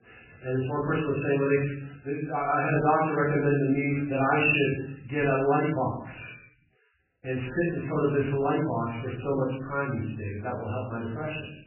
and this one person was saying, "Well, they, I had a doctor recommend to me that I should get a light box and sit in front of this light box for so much time each day that that will help my depression.